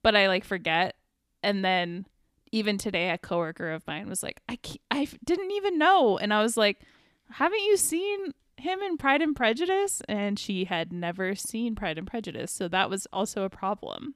but I like forget, and then even today a coworker of mine was like I can't, I didn't even know, and I was like, haven't you seen? him in pride and prejudice and she had never seen pride and prejudice so that was also a problem